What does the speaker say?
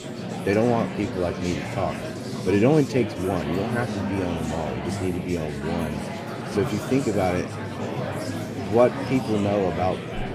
They don't want people like me to talk, but it only takes one. You don't have to be on them all, you just need to be on one. So, if you think about it, what people know about